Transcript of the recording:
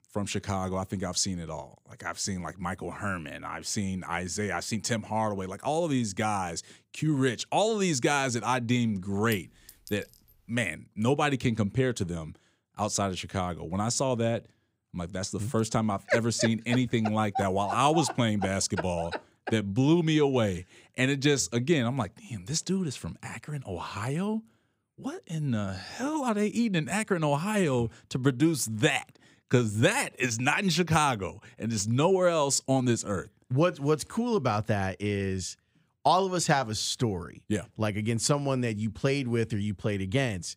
from chicago i think i've seen it all like i've seen like michael herman i've seen isaiah i've seen tim hardaway like all of these guys q rich all of these guys that i deem great that man nobody can compare to them outside of chicago when i saw that i'm like that's the first time i've ever seen anything like that while i was playing basketball that blew me away. And it just, again, I'm like, damn, this dude is from Akron, Ohio? What in the hell are they eating in Akron, Ohio to produce that? Because that is not in Chicago and it's nowhere else on this earth. What, what's cool about that is all of us have a story. Yeah. Like, again, someone that you played with or you played against